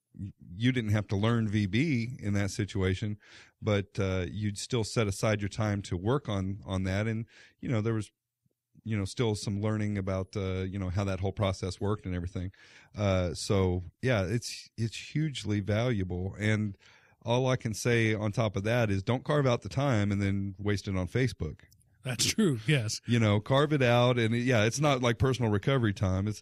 you didn't have to learn vb in that situation but uh you'd still set aside your time to work on on that and you know there was You know, still some learning about, uh, you know, how that whole process worked and everything. Uh, so yeah, it's, it's hugely valuable. And all I can say on top of that is don't carve out the time and then waste it on Facebook that's true yes you know carve it out and yeah it's not like personal recovery time it's